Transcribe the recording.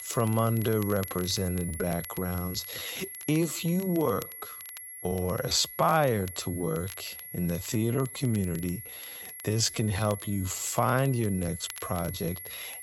from underrepresented backgrounds. If you work or aspire to work in the theater community, this can help you find your next project.